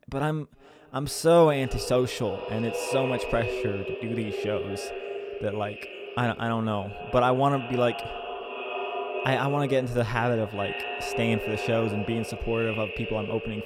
but I'm I'm so antisocial, and it's so much pressure to do these shows that like. I don't know but I want to be like I, I want to get into the habit of like staying for the shows and being supportive of people I'm opening